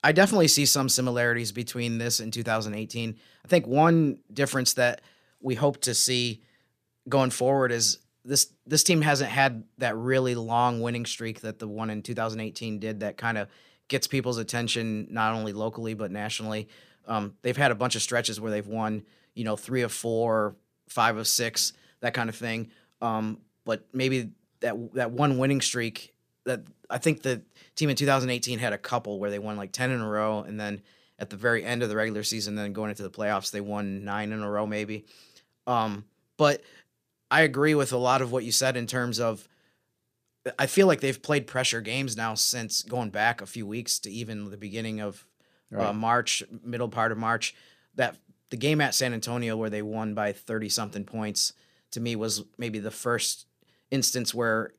I definitely see some similarities between this and 2018. I think one difference that we hope to see going forward is. This, this team hasn't had that really long winning streak that the one in 2018 did that kind of gets people's attention, not only locally, but nationally. Um, they've had a bunch of stretches where they've won, you know, three of four, five of six, that kind of thing. Um, but maybe that, that one winning streak that I think the team in 2018 had a couple where they won like 10 in a row. And then at the very end of the regular season, then going into the playoffs, they won nine in a row, maybe. Um, but i agree with a lot of what you said in terms of i feel like they've played pressure games now since going back a few weeks to even the beginning of right. uh, march middle part of march that the game at san antonio where they won by 30 something points to me was maybe the first instance where